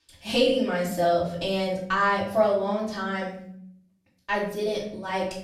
hating myself? And I, for a long time, I didn't like,